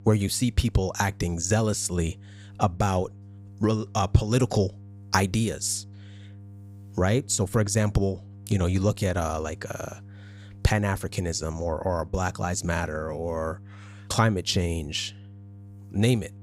where you see people acting zealously about uh, political ideas. Right. So, for example, you know, you look at a, like a Pan Africanism, or or Black Lives Matter, or climate change, name it.